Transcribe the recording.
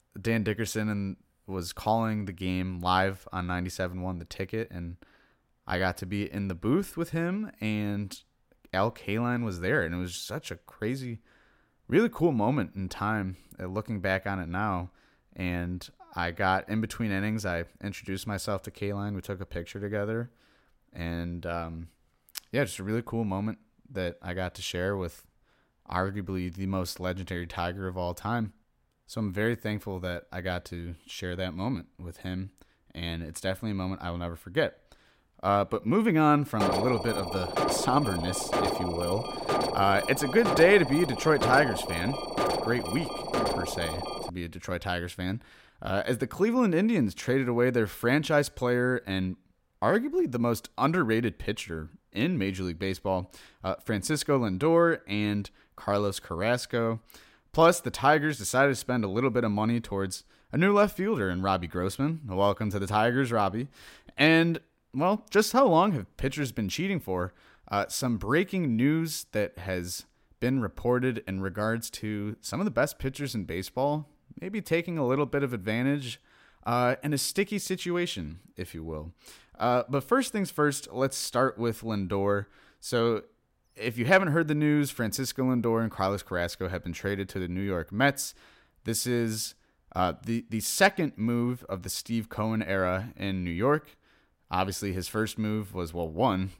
Dan Dickerson and was calling the game live on ninety seven one the ticket, and I got to be in the booth with him and Al Kaline was there, and it was such a crazy, really cool moment in time. Looking back on it now, and I got in between innings, I introduced myself to Kaline, we took a picture together, and um, yeah, just a really cool moment that I got to share with arguably the most legendary Tiger of all time. So, I'm very thankful that I got to share that moment with him. And it's definitely a moment I will never forget. Uh, but moving on from a little bit of the somberness, if you will, uh, it's a good day to be a Detroit Tigers fan. Great week, per se, to be a Detroit Tigers fan. Uh, as the Cleveland Indians traded away their franchise player and arguably the most underrated pitcher in Major League Baseball, uh, Francisco Lindor and Carlos Carrasco plus the tigers decided to spend a little bit of money towards a new left fielder in robbie grossman welcome to the tigers robbie and well just how long have pitchers been cheating for uh, some breaking news that has been reported in regards to some of the best pitchers in baseball maybe taking a little bit of advantage uh, in a sticky situation if you will uh, but first things first let's start with lindor so if you haven't heard the news, Francisco Lindor and Carlos Carrasco have been traded to the New York Mets. This is uh, the the second move of the Steve Cohen era in New York. Obviously, his first move was well one